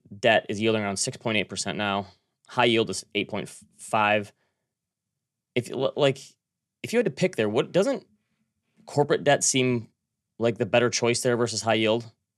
debt is yielding around 6.8% now high yield is 8.5 if you look like if you had to pick there, what doesn't corporate debt seem like the better choice there versus high yield